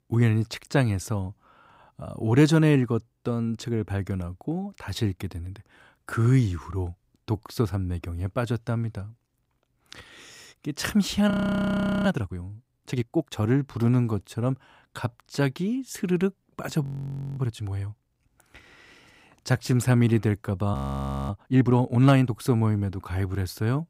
우연히 책장에서 어, 오래 전에 읽었던 책을 발견하고 다시 읽게 되는데 그 이후로 독서 삼매경에 빠졌답니다. 이게 참 희한하더라고요. 책이 꼭 저를 부르는 것처럼 갑자기 스르륵 빠져버렸지 뭐예요. 작심 삼일이 될까봐 일부러 온라인 독서 모임에도 가입을 했어요.